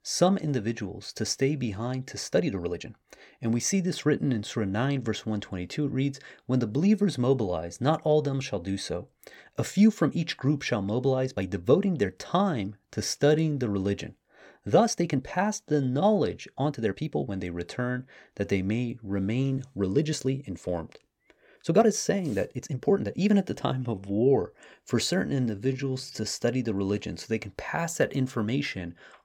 some individuals to stay behind to study the religion. And we see this written in Surah 9 verse 122. It reads, When the believers mobilize, not all them shall do so. A few from each group shall mobilize by devoting their time to studying the religion. Thus they can pass the knowledge on to their people when they return, that they may remain religiously informed. So, God is saying that it's important that even at the time of war, for certain individuals to study the religion so they can pass that information